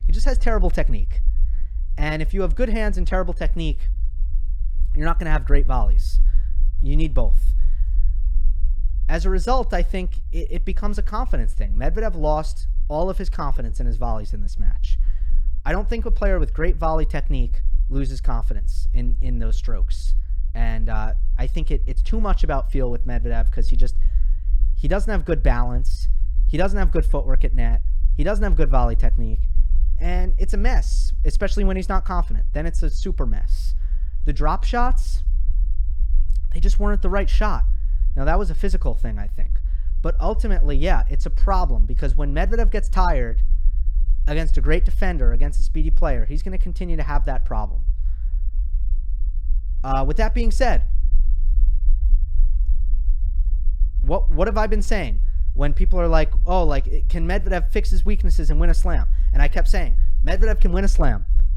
He just has terrible technique. And if you have good hands and terrible technique, you're not gonna have great volleys. You need both. As a result, I think it, it becomes a confidence thing. Medvedev lost all of his confidence in his volleys in this match. I don't think a player with great volley technique loses confidence in in those strokes. And uh i think it, it's too much about feel with medvedev because he just, he doesn't have good balance, he doesn't have good footwork at net, he doesn't have good volley technique, and it's a mess, especially when he's not confident, then it's a super mess. the drop shots, they just weren't the right shot. You know, that was a physical thing, i think, but ultimately, yeah, it's a problem because when medvedev gets tired against a great defender, against a speedy player, he's going to continue to have that problem. Uh, with that being said, What, what have I been saying when people are like, oh, like, can Medvedev fix his weaknesses and win a slam? And I kept saying, Medvedev can win a slam.